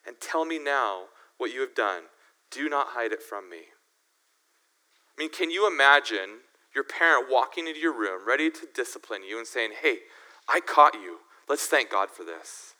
And tell me now what you have done. Do not hide it from me. I mean, can you imagine your parent walking into your room ready to discipline you and saying, Hey, I caught you. Let's thank God for this.